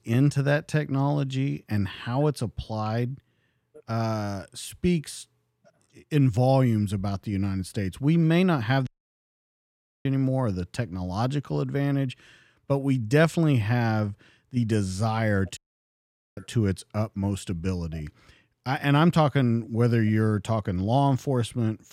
into that technology and how it's applied uh, speaks in volumes about the united states we may not have advantage anymore or the technological advantage but we definitely have the desire to that to its utmost ability I, and I'm talking whether you're talking law enforcement,